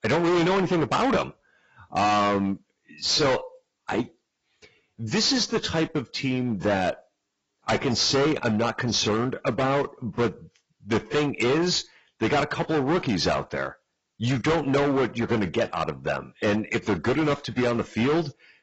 I don't really know anything about him. Um so I this is the type of team that I can say I'm not concerned about, but the thing is, they got a couple of rookies out there. You don't know what you're going to get out of them. And if they're good enough to be on the field,